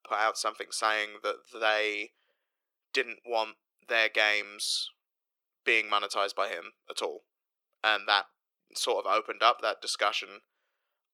put out something saying that they didn't want their games being monetized by him at all and that sort of opened up that discussion